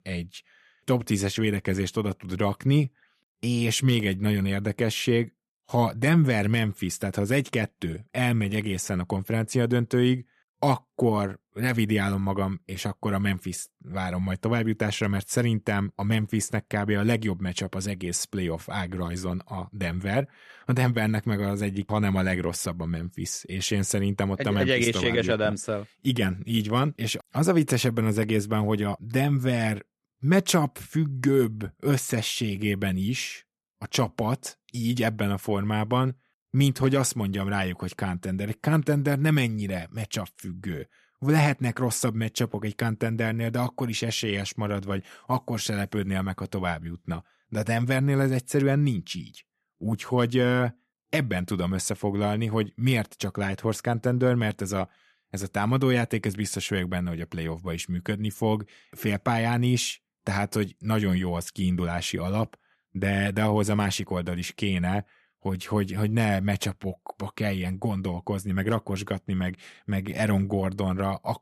egy top 10-es védekezést oda tud rakni, és még egy nagyon érdekesség, ha Denver Memphis, tehát ha az 1-2 elmegy egészen a konferencia döntőig, akkor revidiálom magam, és akkor a Memphis várom majd továbbjutásra, mert szerintem a Memphisnek kb. a legjobb mecsap az egész playoff ágrajzon a Denver. A Denvernek meg az egyik, hanem a legrosszabb a Memphis, és én szerintem ott egy, a Memphis Egy egészséges Adamszel. Igen, így van, és az a vicces ebben az egészben, hogy a Denver mecsap függőbb összességében is a csapat így ebben a formában mint hogy azt mondjam rájuk, hogy contender. Egy contender nem ennyire meccsapfüggő. függő. Lehetnek rosszabb meccsapok egy contendernél, de akkor is esélyes marad, vagy akkor se lepődnél meg, ha tovább jutna. De a embernél ez egyszerűen nincs így. Úgyhogy ebben tudom összefoglalni, hogy miért csak Light Horse contender, mert ez a ez a támadójáték, ez biztos vagyok benne, hogy a playoffba is működni fog, félpályán is, tehát, hogy nagyon jó az kiindulási alap, de, de ahhoz a másik oldal is kéne, hogy, hogy, hogy, ne mecsapokba kelljen gondolkozni, meg rakosgatni, meg, meg Aaron Gordonra